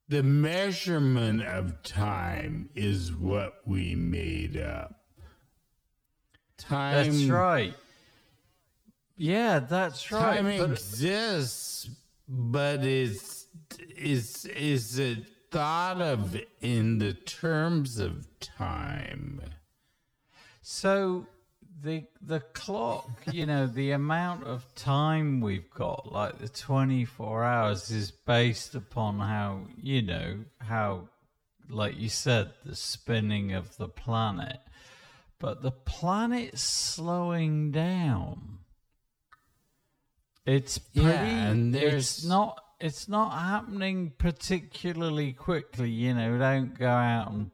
the measurement of time is what we made up. Time. That's right. Yeah, that's time right. Time exists, but-, but it's it's is it thought of in the terms of time? So. The, the clock, you know, the amount of time we've got, like the twenty four hours, is based upon how, you know, how like you said, the spinning of the planet. But the planet's slowing down. It's pretty yeah, and it's not it's not happening particularly quickly. You know, don't go out and